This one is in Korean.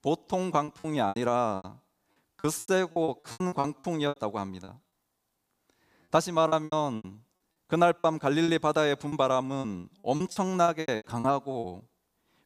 보통 광풍이 아니라 그 세고 큰 광풍이었다고 합니다. 다시 말하면 그날 밤 갈릴리 바다의 분바람은 엄청나게 강하고